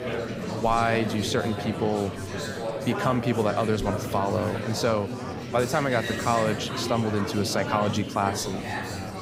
why do certain people become people that others want to follow. And so, by the time I got to college, stumbled into a psychology class and,